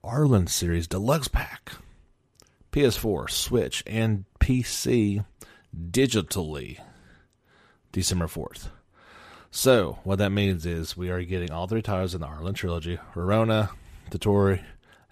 Arlen series deluxe pack. PS4, Switch, and PC digitally December 4th. So, what that means is we are getting all three titles in the Arlen trilogy. Rorona, Tatori,